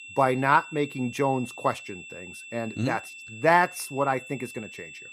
By not making Jones question things. And mm-hmm. that's that's what I think is going to change here.